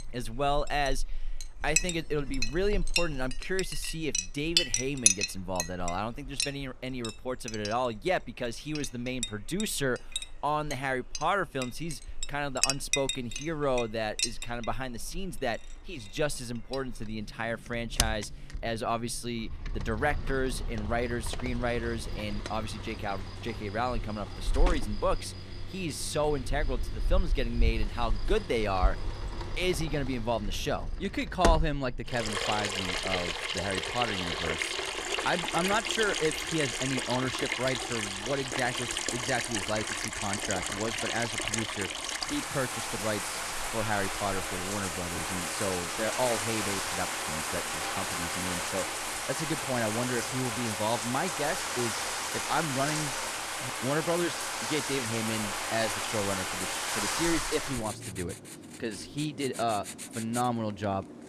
as well as I think it, it'll be really important and I'm curious to see if David Heyman gets involved at all I don't think there's been any, any reports of it at all yet because he was the main producer on the Harry Potter films, he's kind of the unspoken hero that is kind of behind the scenes. That he's just as important to the entire franchise as obviously the directors and writers, screenwriters, and obviously J.K. R- Rowling coming up with the stories and books. He's so integral to the films getting made and how good they are. Is he going to be involved in the show? You could call him like the Kevin Feige of the Harry Potter universe. I'm, I'm not sure if he has any ownership rights or what exactly exactly his licensee contract was. But as a producer, he purchased the rights for Harry Potter for Warner Brothers. And so they're all heyday productions. That's his company's name. So that's a good point. I wonder if he will be involved. My guess is if I'm running Warner Brothers, get David Heyman as the showrunner for the sh- for the series if he wants to do it, because he did a phenomenal job